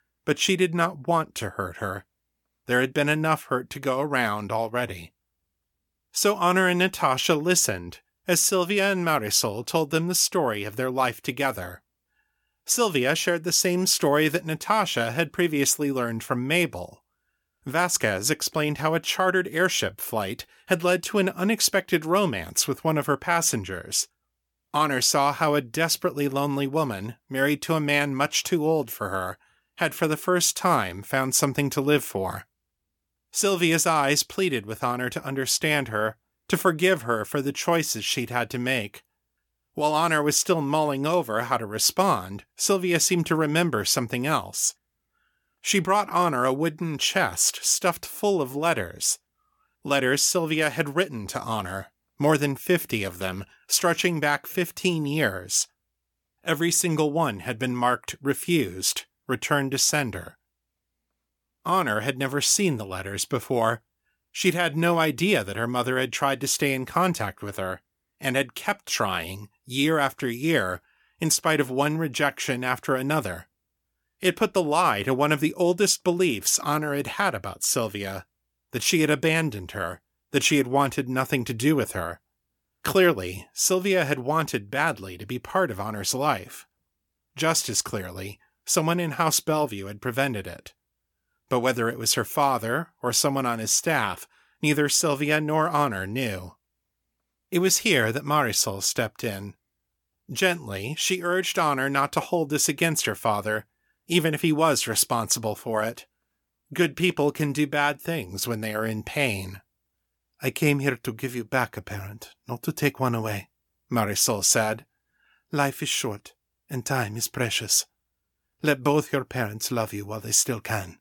but she did not want to hurt her. There had been enough hurt to go around already. So Honor and Natasha listened. As Sylvia and Marisol told them the story of their life together, Sylvia shared the same story that Natasha had previously learned from Mabel. Vasquez explained how a chartered airship flight had led to an unexpected romance with one of her passengers. Honor saw how a desperately lonely woman, married to a man much too old for her, had for the first time found something to live for. Sylvia's eyes pleaded with honor to understand her. To forgive her for the choices she'd had to make, while Honor was still mulling over how to respond, Sylvia seemed to remember something else. She brought Honor a wooden chest stuffed full of letters, letters Sylvia had written to Honor—more than fifty of them, stretching back fifteen years. Every single one had been marked "refused," "returned to sender." Honor had never seen the letters before. She'd had no idea that her mother had tried to stay in contact with her, and had kept trying, year after year, in spite of one rejection after another. It put the lie to one of the oldest beliefs Honor had had about Sylvia that she had abandoned her, that she had wanted nothing to do with her. Clearly, Sylvia had wanted badly to be part of Honor's life. Just as clearly, someone in House Bellevue had prevented it. But whether it was her father or someone on his staff, neither Sylvia nor Honor knew. It was here that Marisol stepped in. Gently, she urged Honor not to hold this against her father, even if he was responsible for it. Good people can do bad things when they are in pain. I came here to give you back a parent, not to take one away, Marisol said. Life is short, and time is precious. Let both your parents love you while they still can.